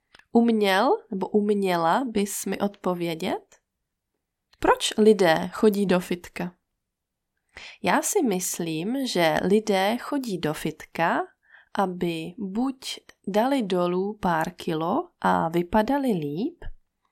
Uměl nebo uměla bys mi odpovědět? Proč lidé chodí do fitka? Já si myslím, že lidé chodí do fitka, aby buď dali dolů pár kilo a vypadali líp,